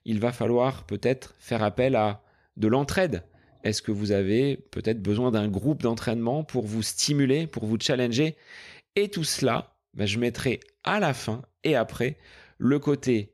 il va falloir peut-être faire appel à de l'entraide. Est-ce que vous avez peut-être besoin d'un groupe d'entraînement pour vous stimuler, pour vous challenger. Et tout cela, bah je mettrai à la fin et après le côté